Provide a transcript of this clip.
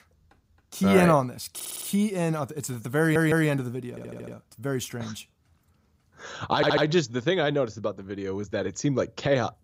key right. in on this key in it's at the very end of the video it's very strange i just the thing i noticed about the video was that it seemed like